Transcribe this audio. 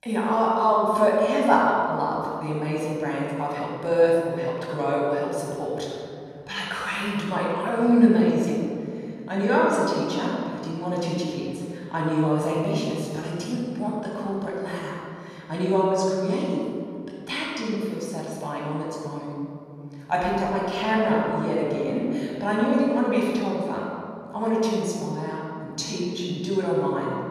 you know, I'll forever love the amazing brands I've helped birth or helped grow or helped support. But I craved my own amazing. I knew I was a teacher, but I didn't want to teach kids. I knew I was ambitious, but I didn't want the corporate ladder. I knew I was creative, but that didn't feel satisfying on its own. I picked up my camera yet again, but I knew I didn't want to be a photographer. I wanted to inspire and teach and do it online,